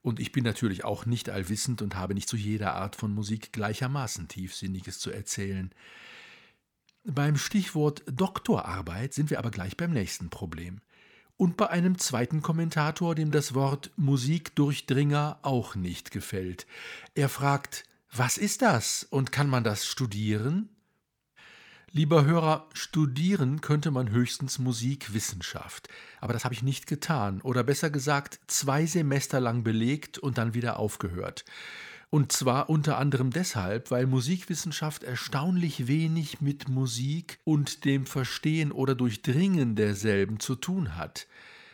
Und ich bin natürlich auch nicht allwissend und habe nicht zu jeder Art von Musik gleichermaßen Tiefsinniges zu erzählen. Beim Stichwort Doktorarbeit sind wir aber gleich beim nächsten Problem. Und bei einem zweiten Kommentator, dem das Wort Musikdurchdringer auch nicht gefällt. Er fragt, was ist das? Und kann man das studieren? Lieber Hörer, studieren könnte man höchstens Musikwissenschaft, aber das habe ich nicht getan, oder besser gesagt, zwei Semester lang belegt und dann wieder aufgehört. Und zwar unter anderem deshalb, weil Musikwissenschaft erstaunlich wenig mit Musik und dem Verstehen oder Durchdringen derselben zu tun hat.